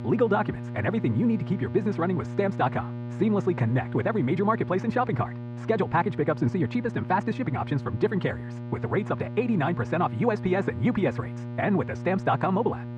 legal documents, and everything you need to keep your business running with Stamps.com. Seamlessly connect with every major marketplace and shopping cart. Schedule package pickups and see your cheapest and fastest shipping options from different carriers, with rates up to 89% off USPS and UPS rates and with the stamps.com mobile app